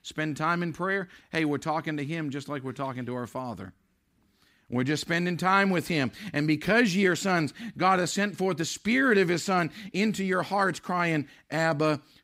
spend time in prayer hey we're talking to him just like we're talking to our father we're just spending time with him and because ye are sons god has sent forth the spirit of his son into your hearts crying abba